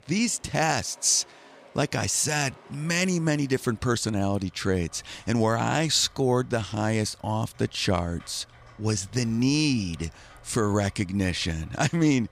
these tests, like I said, many, many different personality traits. And where I scored the highest off the charts was the need for recognition. I mean,